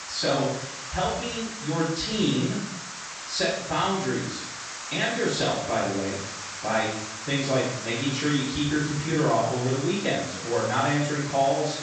So, helping your team set boundaries and yourself, by the way, by things like making sure you keep your computer off over the weekends or not answering calls